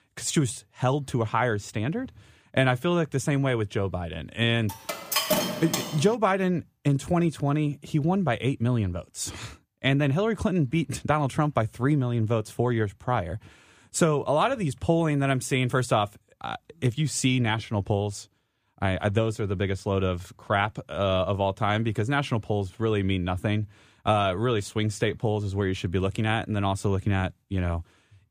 she was held to a higher standard. And I feel like the same way with Joe Biden. And Joe Biden in 2020, he won by 8 million votes. And then Hillary Clinton beat Donald Trump by 3 million votes four years prior. So a lot of these polling that I'm seeing, first off, if you see national polls, I, I, those are the biggest load of crap uh, of all time because national polls really mean nothing. Uh, really swing state polls is where you should be looking at and then also looking at you know